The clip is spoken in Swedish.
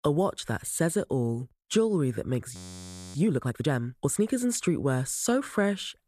a watch that says it all, jewelry that makes you look like the gem, or sneakers and streetwear so fresh